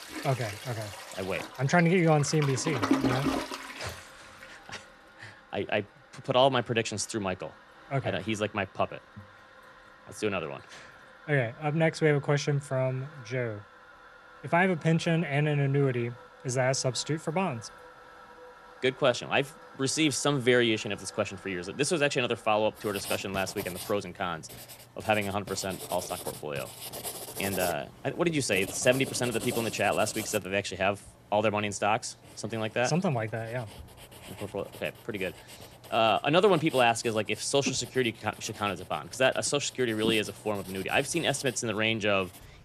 Okay. Okay. I wait. I'm trying to get you on CNBC. Yeah. I I put all my predictions through Michael. Okay. Know, he's like my puppet. Let's do another one. Okay, up next we have a question from Joe. If I have a pension and an annuity, is that a substitute for bonds? Good question. I've received some variation of this question for years. This was actually another follow-up to our discussion last week on the pros and cons of having a 100% all-stock portfolio. And uh, what did you say? 70% of the people in the chat last week said that they actually have all their money in stocks? Something like that? Something like that, yeah. And portfolio. Okay, pretty good. Uh, another one people ask is like if Social Security should count as a bond because that a Social Security really is a form of annuity. I've seen estimates in the range of